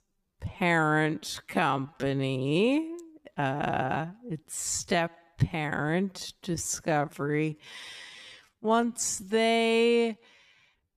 parent company, uh, its step-parent Discovery, once they